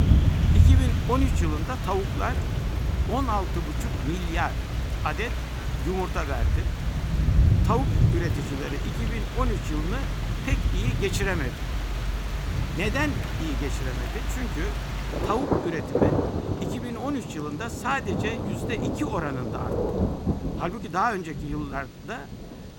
2013 yılında tavuklar 16,5 milyar adet yumurta verdi. Tavuk üreticileri 2013 yılını pek iyi geçiremedi. Neden iyi geçiremedi? Çünkü tavuk üretimi 2013 yılında sadece %2 oranında arttı. Halbuki daha önceki yıllarda